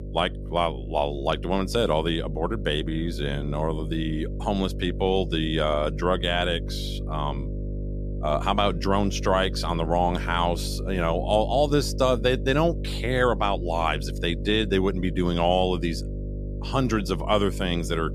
like well, well, like the woman said, all the aborted babies and all of the homeless people, the uh, drug addicts. Um, uh, how about drone strikes on the wrong house? You know all, all this stuff. They, they don't care about lives. If they did, they wouldn't be doing all of these hundreds of other things that are